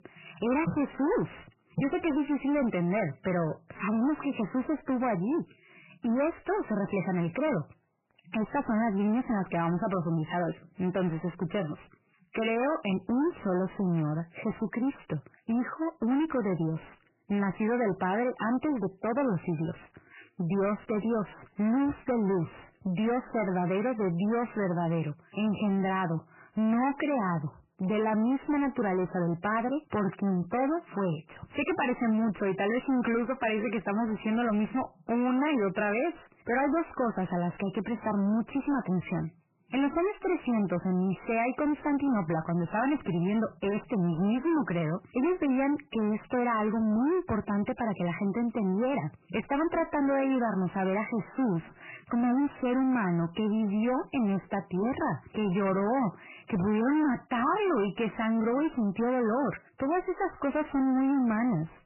era Jesús. Yo sé que es difícil de entender, pero sabemos que Jesús estuvo allí y esto se refleja en el credo. Estas son las líneas en las que vamos a profundizar hoy. Entonces escuchemos. Creo en un solo Señor, Jesucristo, Hijo único de Dios, nacido del Padre antes de todos los siglos, Dios de Dios, luz de luz, Dios verdadero de Dios verdadero, engendrado, no creado de la misma naturaleza del Padre por quien todo fue hecho. Sé que parece mucho y tal vez incluso parece que estamos diciendo lo mismo una y otra vez. Pero hay dos cosas a las que hay que prestar muchísima atención. En los años 300 en Nicea y Constantinopla, cuando estaban escribiendo este mismísimo credo, ellos veían que esto era algo muy importante para que la gente entendiera. Estaban tratando de ayudarnos a ver a Jesús como un ser humano que vivió en esta tierra, que lloró, que pudieron matarlo y que sangró y sintió dolor. Todas esas cosas son muy humanas,